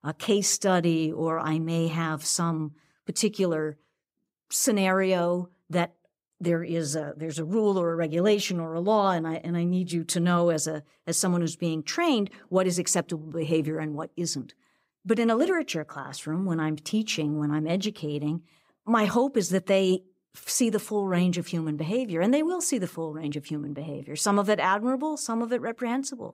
a case study or I may have some particular scenario that there is a, there's a rule or a regulation or a law and I, and I need you to know as a, as someone who's being trained what is acceptable behavior and what isn't. But in a literature classroom, when I'm teaching, when I'm educating, my hope is that they see the full range of human behavior and they will see the full range of human behavior. Some of it admirable, some of it reprehensible